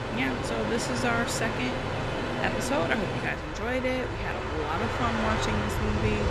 Yeah, so this is our second episode. I hope you guys enjoyed it. We had a lot of fun watching this